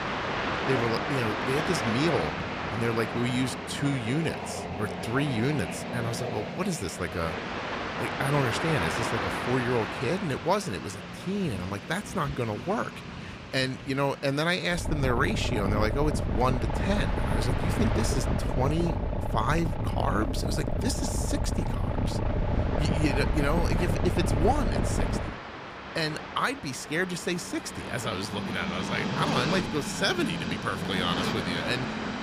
they were you know they had this meal and they're like, we use two units or three units, and I was like, well, what is this? Like a, like I don't understand. Is this like a four-year-old kid? And it wasn't. It was a teen, and I'm like, that's not going to work. And you know, and then I asked them their ratio, and they're like, oh, it's one to ten. And I was like, you think this is twenty-five carbs? I was like, this is sixty carbs. You you know, like if, if it's one, it's sixty, and I'd be scared to say sixty as I was looking at it. I was like, I don't. know. I might go seventy to be perfectly honest with you, and.